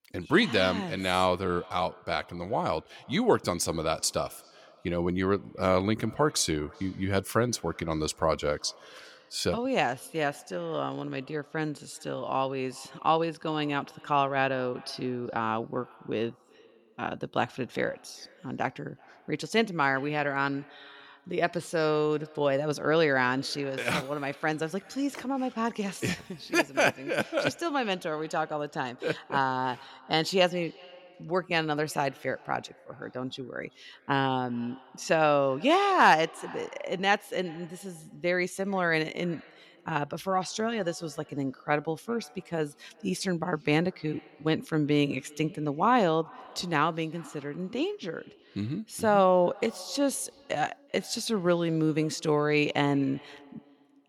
and breed yes. them and now they're out back in the wild. You worked on some of that stuff, you know, when you were at uh, Lincoln Park Zoo, you you had friends working on those projects. So. Oh, yes. Yeah, still. Uh, one of my dear friends is still always, always going out to the Colorado to uh, work with uh, the Blackfooted Ferrets. Uh, Dr. Rachel Santemeyer, we had her on the episode. Boy, that was earlier on. She was yeah. one of my friends. I was like, please come on my podcast. Yeah. She's amazing. Yeah. She's still my mentor. We talk all the time. Uh, and she has me working on another side ferret project for her, don't you worry. Um so yeah, it's and that's and this is very similar in in uh but for Australia this was like an incredible first because the Eastern Bar bandicoot went from being extinct in the wild to now being considered endangered. Mm-hmm. So mm-hmm. it's just uh, it's just a really moving story and